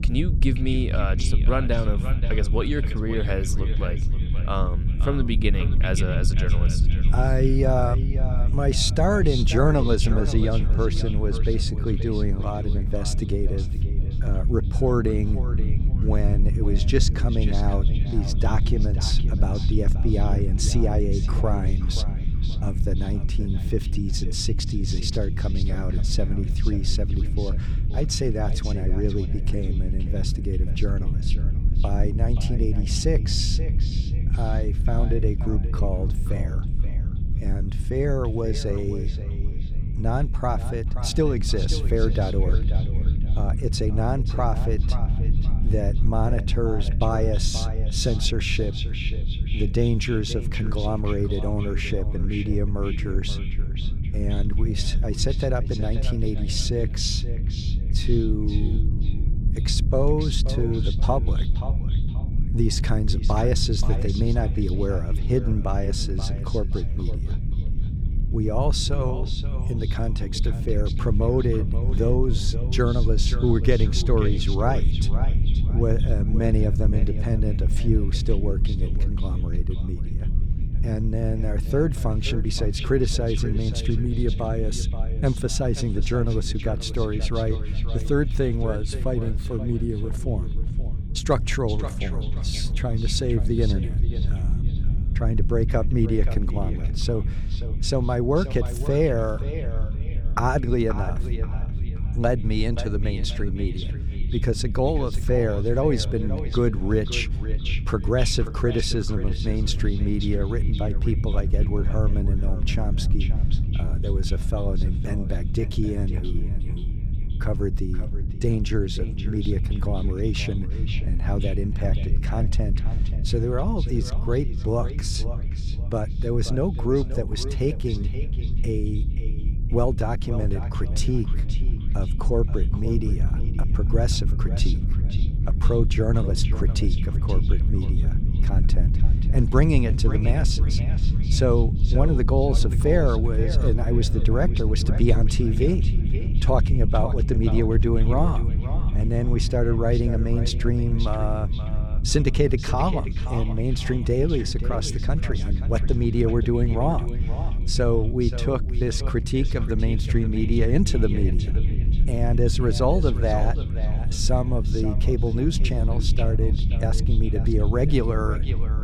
can you give me uh, just a rundown of, I guess, what your career has looked like um, from the beginning as a as a journalist? I uh, my start in journalism as a young person was basically doing a lot of investigative uh, reporting. When it was just coming out, these documents about the FBI and CIA crimes of the 1950s and 60s, they started coming out in 73, 74. I'd say that's when I really became an investigative journalist. By 1986, I founded a group called FAIR. And FAIR was a nonprofit, still exists, fair.org. Uh, it's a nonprofit. That monitors bias, censorship, the dangers of conglomerated ownership and media mergers. And we, I set that up in 1986 to expose to the public these kinds of biases that they may not be aware of, hidden biases in corporate media. We also, in the context of FAIR, promoted those journalists who were getting stories right. Many of them independent, a few still working in conglomerated media, and then our third function, besides criticizing mainstream media bias, emphasizing the journalists who got stories right, the third thing was fighting for media reform, structural reforms, trying to save the internet, um, trying to break up media conglomerates. So, so my work at Fair, oddly enough, led me into the mainstream media because the goal of fair, there'd always been good, rich, progressive criticism of mainstream media written by people like edward herman and noam chomsky. Uh, there was a fellow named ben bagdikian who, who covered the dangers of media conglomeration and how that impacted content. so there were all these great books, but there was no group that was taking a well-documented critique of corporate media. A progressive critique, a pro journalist critique of corporate media content, and bringing it to the masses. So, one of the goals of FAIR was, and I was the director, was to be on TV talking about what the media were doing wrong. And then we started writing a mainstream uh, syndicated column in mainstream dailies across the country on what the media were doing wrong. So, we took this critique of the mainstream media into the media. And as a result of that, some of the cable news channels started asking me to be a regular